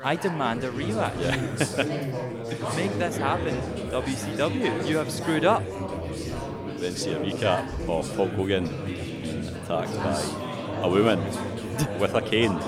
I demand a rematch. Yeah. Make this happen, WCW. You have screwed up. We then see a recap of Hulk Hogan being attacked by a woman with a cane